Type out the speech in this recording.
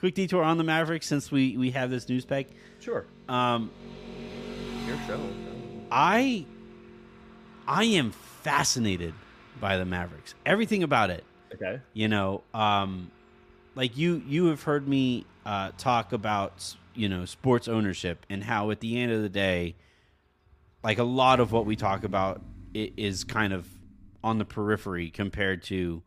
detour on the Mavericks since we we have this news pack. Sure. Um, it's your show. I, don't know. I I am fascinated by the Mavericks. Everything about it. Okay. You know, um, like you you have heard me uh talk about you know sports ownership and how at the end of the day, like a lot of what we talk about is kind of on the periphery compared to